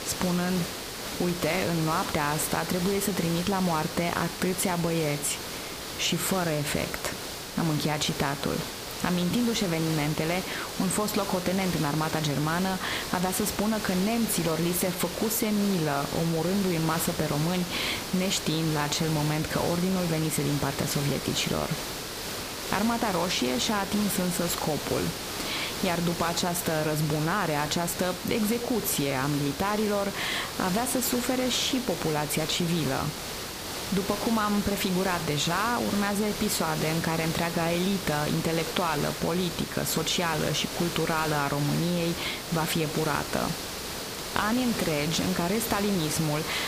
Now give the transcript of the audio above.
spunând: Uite, în noaptea asta trebuie să trimit la moarte atâția băieți, și fără efect. Am încheiat citatul. Amintindu-și evenimentele, un fost locotenent în armata germană avea să spună că nemților li se făcuse milă omorându-i în masă pe români, neștiind la acel moment că ordinul venise din partea sovieticilor. Armata roșie și-a atins însă scopul. Iar după această răzbunare, această execuție a militarilor, avea să sufere și populația civilă. După cum am prefigurat deja, urmează episoade în care întreaga elită intelectuală, politică, socială și culturală a României va fi purată. Ani întregi în care Stalinismul